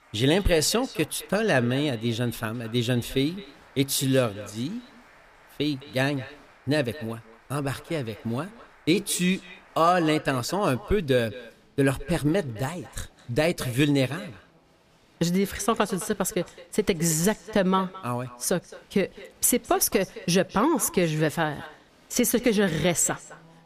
j'ai l'impression que tu tends la main à des jeunes femmes, à des jeunes filles, et tu leur dis, « Fille, gagne, venez avec moi, embarquez avec moi. » Et tu as l'intention un peu de, de leur permettre d'être, d'être vulnérable. J'ai des frissons quand tu dis ça parce que c'est exactement ah ouais. ça. que c'est pas ce que je pense que je vais faire. C'est ce que je ressens.